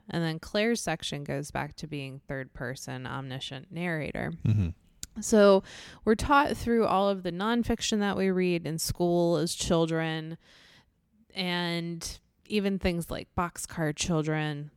And then Claire's section goes back to being third person, omniscient narrator. Mm-hmm. So we're taught through all of the nonfiction that we read in school as children and. Even things like Boxcar Children,